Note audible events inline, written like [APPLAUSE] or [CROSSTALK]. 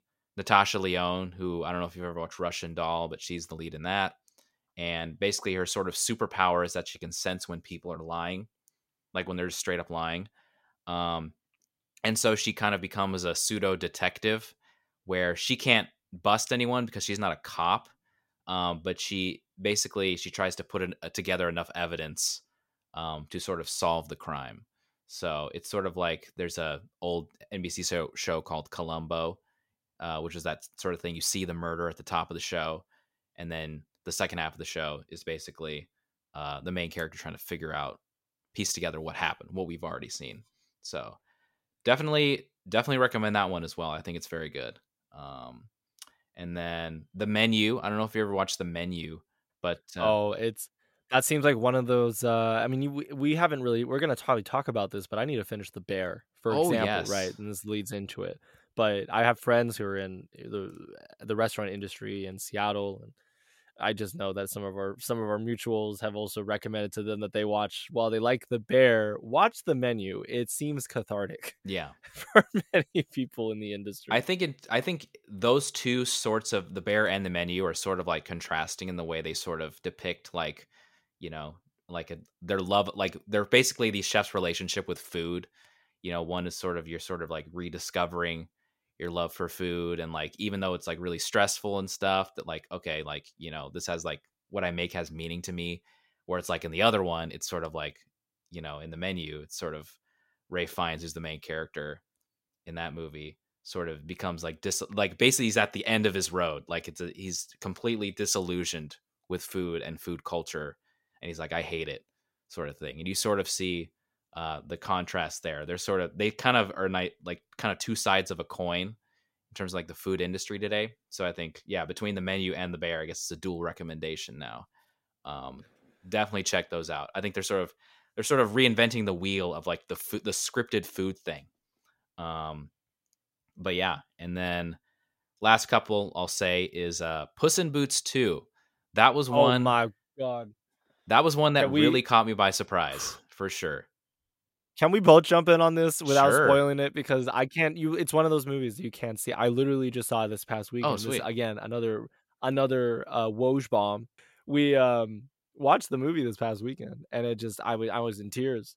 Natasha Leone, who I don't know if you've ever watched Russian Doll, but she's the lead in that. And basically her sort of superpower is that she can sense when people are lying like when they're just straight up lying. Um, and so she kind of becomes a pseudo detective where she can't bust anyone because she's not a cop. Um, but she basically, she tries to put an, uh, together enough evidence um, to sort of solve the crime. So it's sort of like there's a old NBC show, show called Columbo, uh, which is that sort of thing. You see the murder at the top of the show. And then the second half of the show is basically uh, the main character trying to figure out piece together what happened what we've already seen. So, definitely definitely recommend that one as well. I think it's very good. Um and then The Menu. I don't know if you ever watched The Menu, but uh, Oh, it's that seems like one of those uh I mean we, we haven't really we're going to probably talk about this, but I need to finish The Bear. For oh, example, yes. right, and this leads into it. But I have friends who are in the the restaurant industry in Seattle and I just know that some of our some of our mutuals have also recommended to them that they watch while they like the bear, watch the menu. It seems cathartic. Yeah. For many people in the industry. I think it I think those two sorts of the bear and the menu are sort of like contrasting in the way they sort of depict like you know, like a, their love like they're basically the chef's relationship with food. You know, one is sort of you're sort of like rediscovering your love for food and like, even though it's like really stressful and stuff, that like, okay, like you know, this has like what I make has meaning to me. Where it's like in the other one, it's sort of like, you know, in the menu, it's sort of Ray Fiennes, who's the main character in that movie, sort of becomes like dis, like basically he's at the end of his road. Like it's a, he's completely disillusioned with food and food culture, and he's like, I hate it, sort of thing, and you sort of see. Uh, the contrast there they're sort of they kind of are like kind of two sides of a coin in terms of like the food industry today so i think yeah between the menu and the bear i guess it's a dual recommendation now um definitely check those out i think they're sort of they're sort of reinventing the wheel of like the food, the scripted food thing um but yeah and then last couple i'll say is uh puss in boots 2 that was one oh my god that was one that we... really caught me by surprise [SIGHS] for sure can we both jump in on this without sure. spoiling it? Because I can't you it's one of those movies you can't see. I literally just saw this past weekend oh, again, another another uh Woj bomb. We um watched the movie this past weekend and it just I was I was in tears.